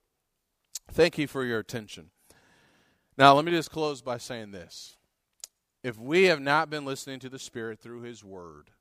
Thank you for your attention. Now, let me just close by saying this. If we have not been listening to the Spirit through His Word